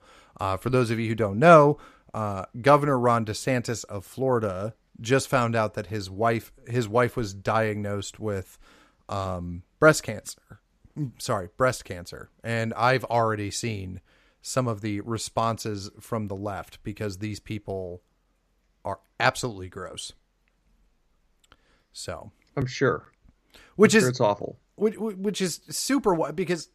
Uh, for those of you who don't know, uh, Governor Ron DeSantis of Florida. Just found out that his wife his wife was diagnosed with um, breast cancer. Sorry, breast cancer. And I've already seen some of the responses from the left because these people are absolutely gross. So I'm sure, I'm which sure is it's awful. Which, which is super. What because